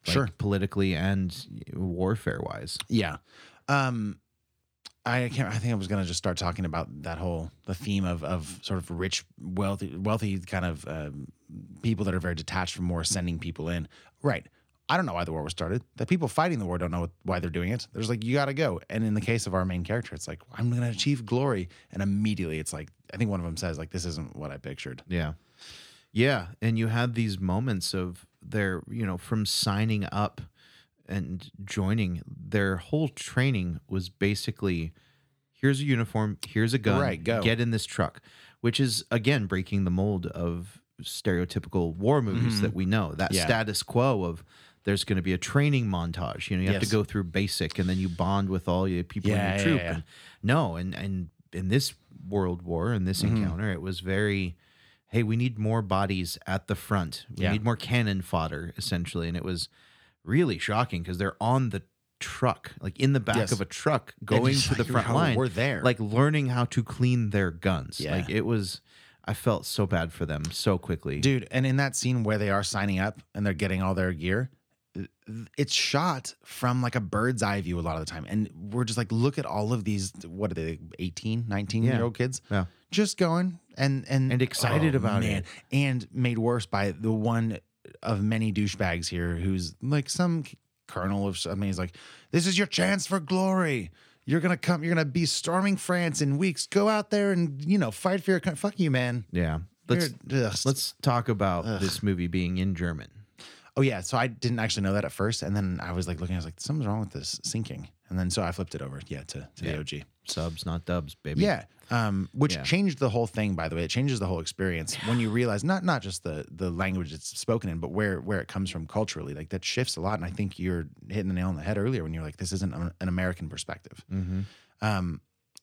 like, sure. politically and warfare wise. Yeah. Um, I can't. I think I was gonna just start talking about that whole the theme of of sort of rich wealthy wealthy kind of uh, people that are very detached from more sending people in. Right. I don't know why the war was started. The people fighting the war don't know why they're doing it. There's like you got to go. And in the case of our main character, it's like I'm gonna achieve glory, and immediately it's like I think one of them says like this isn't what I pictured. Yeah. Yeah, and you had these moments of there, you know from signing up. And joining their whole training was basically here's a uniform, here's a gun, get in this truck, which is again breaking the mold of stereotypical war Mm movies that we know. That status quo of there's going to be a training montage, you know, you have to go through basic and then you bond with all your people in your troop. No, and and in this World War and this Mm -hmm. encounter, it was very hey, we need more bodies at the front, we need more cannon fodder essentially, and it was. Really shocking because they're on the truck, like in the back yes. of a truck, going to the front yeah, line. We're there, like learning how to clean their guns. Yeah. Like, it was, I felt so bad for them so quickly, dude. And in that scene where they are signing up and they're getting all their gear, it's shot from like a bird's eye view a lot of the time. And we're just like, look at all of these, what are they, 18, 19 yeah. year old kids? Yeah, just going and and, and excited oh, about it, man. and made worse by the one. Of many douchebags here, who's like some colonel of something. He's like, "This is your chance for glory. You're gonna come. You're gonna be storming France in weeks. Go out there and you know fight for your country." Fuck you, man. Yeah, you're- let's Ugh. let's talk about Ugh. this movie being in German. Oh yeah, so I didn't actually know that at first, and then I was like looking. I was like, "Something's wrong with this sinking." And then so I flipped it over. Yeah, to, to yeah. the OG subs, not dubs, baby. Yeah, um, which yeah. changed the whole thing. By the way, it changes the whole experience yeah. when you realize not not just the the language it's spoken in, but where where it comes from culturally. Like that shifts a lot. And I think you're hitting the nail on the head earlier when you're like, "This isn't an American perspective." Mm-hmm.